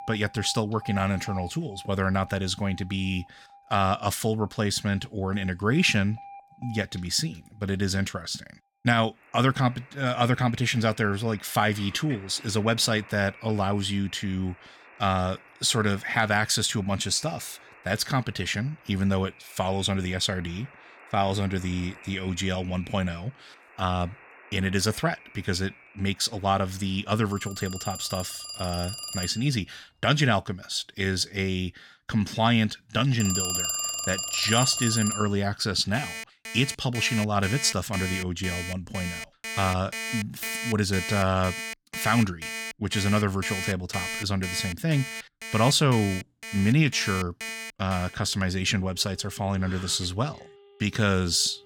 but yet they're still working on internal tools, whether or not that is going to be uh, a full replacement or an integration yet to be seen, but it is interesting. Now, other comp uh, other competitions out there is like five E tools is a website that allows you to, uh, sort of have access to a bunch of stuff. That's competition, even though it follows under the SRD, follows under the the OGL 1.0, uh, and it is a threat because it makes a lot of the other virtual tabletop stuff uh, nice and easy. Dungeon Alchemist is a compliant dungeon builder that just is in early access now. It's publishing a lot of its stuff under the OGL 1.0. Uh, f- what is it? Uh, Foundry which is another virtual tabletop is under the same thing but also miniature uh, customization websites are falling under this as well because